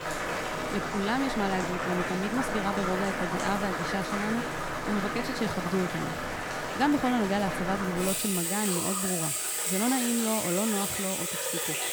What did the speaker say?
לכולם יש מה להגיד ואני תמיד מסבירה ברוגע את הדעה והגישה שלנו ומבקשת שיכבדו אותנו. גם בכל הנוגע להצבת גבולות של מגע אני מאוד ברורה. זה לא נעים לו או לא נוח לו או תפסיקו.